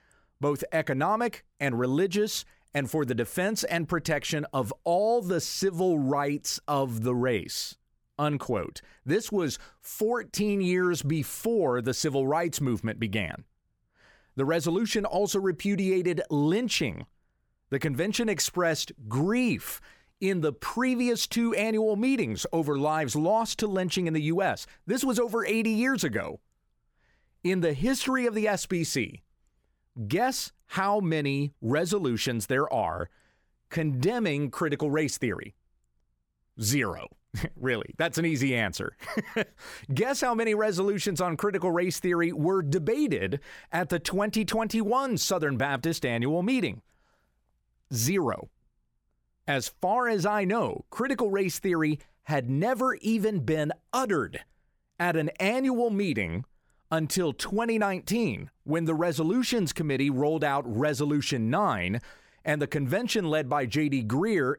both economic and religious and for the defense and protection of all the civil rights of the race unquote this was 14 years before the civil rights movement began the resolution also repudiated lynching the convention expressed grief in the previous two annual meetings over lives lost to lynching in the U.S. This was over 80 years ago. In the history of the SBC, guess how many resolutions there are condemning critical race theory? Zero. really, that's an easy answer. guess how many resolutions on critical race theory were debated at the 2021 Southern Baptist annual meeting? Zero. As far as I know, critical race theory had never even been uttered at an annual meeting until 2019, when the Resolutions Committee rolled out Resolution 9 and the convention led by J.D. Greer